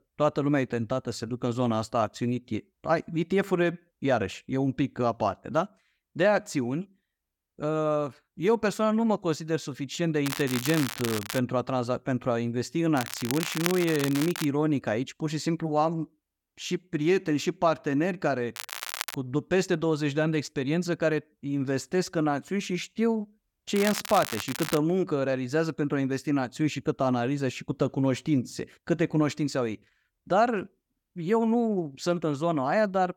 toată lumea e tentată să se ducă în zona asta, acțiuni etf uri iarăși, e un pic aparte, da? De acțiuni. Eu personal nu mă consider suficient de inteligent pentru a, trans- pentru a investi în acțiuni și nu e nimic ironic aici. Pur și simplu am și prieteni și parteneri care, cu peste 20 de ani de experiență care investesc în acțiuni și știu ce e în spate și câtă muncă realizează pentru a investi în și câtă analiză și câtă cunoștințe, câte cunoștințe au ei. Dar eu nu sunt în zona aia, dar